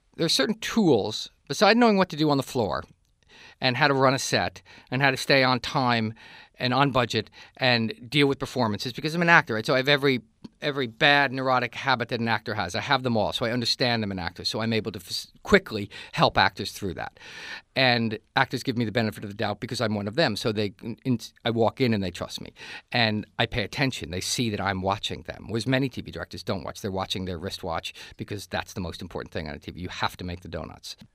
there are certain tools, besides knowing what to do on the floor. And how to run a set, and how to stay on time, and on budget, and deal with performances. Because I'm an actor, right? So I have every, every bad neurotic habit that an actor has. I have them all, so I understand them. An actor, so I'm able to quickly help actors through that. And actors give me the benefit of the doubt because I'm one of them. So they, I walk in and they trust me, and I pay attention. They see that I'm watching them. Whereas many TV directors don't watch. They're watching their wristwatch because that's the most important thing on a TV. You have to make the donuts.